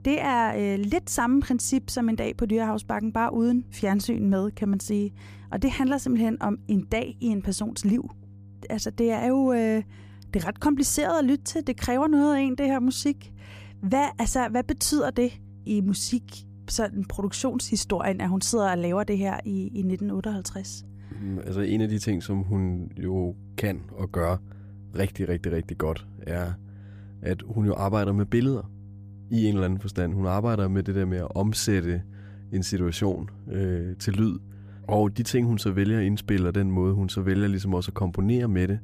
Det er øh, lidt samme princip som en dag på Dyrhavsbakken, bare uden fjernsyn med, kan man sige. Og det handler simpelthen om en dag i en persons liv. Altså det er jo øh, det er ret kompliceret at lytte til. Det kræver noget af en, det her musik. Hvad altså, hvad betyder det i musik, en produktionshistorien, at hun sidder og laver det her i, i 1958? Hmm, altså en af de ting, som hun jo kan og gør... Rigtig, rigtig, rigtig godt er, at hun jo arbejder med billeder i en eller anden forstand. Hun arbejder med det der med at omsætte en situation øh, til lyd. Og de ting, hun så vælger at indspille den måde, hun så vælger ligesom også at komponere med det.